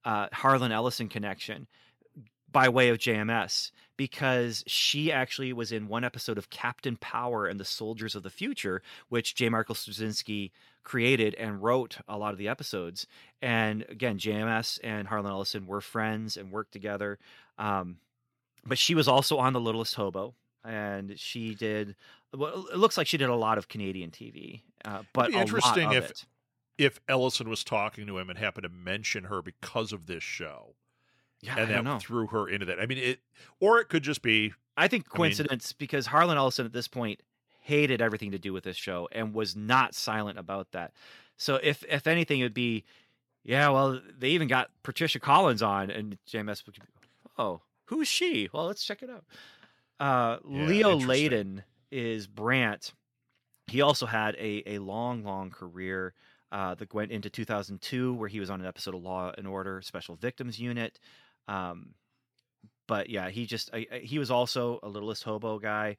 uh, harlan ellison connection by way of jms because she actually was in one episode of captain power and the soldiers of the future which j. Michael Straczynski created and wrote a lot of the episodes and again jms and harlan ellison were friends and worked together um, but she was also on the littlest hobo and she did well it looks like she did a lot of canadian tv uh, but be a interesting lot if, of it. if ellison was talking to him and happened to mention her because of this show yeah, and then threw her into that. I mean, it or it could just be—I think coincidence I mean, because Harlan Ellison at this point hated everything to do with this show and was not silent about that. So if if anything, it would be, yeah. Well, they even got Patricia Collins on, and JMS would be, oh, who's she? Well, let's check it out. Uh, yeah, Leo Layden is Brant. He also had a a long, long career uh, that went into 2002, where he was on an episode of Law and Order: Special Victims Unit. Um, but yeah, he just, I, I, he was also a littlest hobo guy,